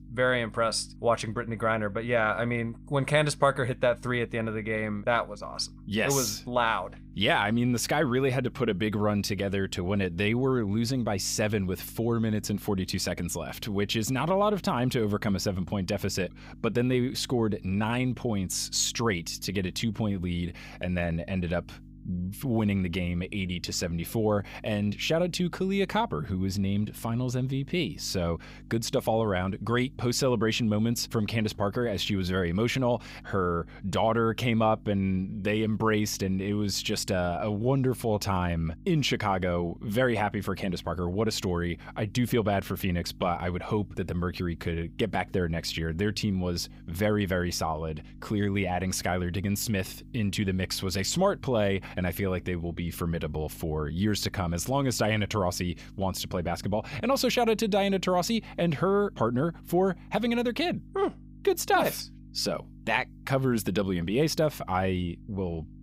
very impressed watching Brittany grinder But yeah, I mean, when Candace Parker hit that three at the end of the game, that was awesome. Yes. It was loud. Yeah, I mean, the Sky really had to put a big run together to win it. They were losing by seven with four minutes and 42 seconds left, which is not a lot of time to overcome a seven point deficit. But then they scored nine points straight to get a two point lead and then ended up. Winning the game 80 to 74. And shout out to Kalia Copper, who was named Finals MVP. So good stuff all around. Great post celebration moments from Candace Parker as she was very emotional. Her daughter came up and they embraced, and it was just a, a wonderful time in Chicago. Very happy for Candace Parker. What a story. I do feel bad for Phoenix, but I would hope that the Mercury could get back there next year. Their team was very, very solid. Clearly, adding Skylar Diggins Smith into the mix was a smart play. And I feel like they will be formidable for years to come as long as Diana Tarossi wants to play basketball. And also, shout out to Diana Tarossi and her partner for having another kid. Good stuff. Nice. So, that covers the WNBA stuff. I will.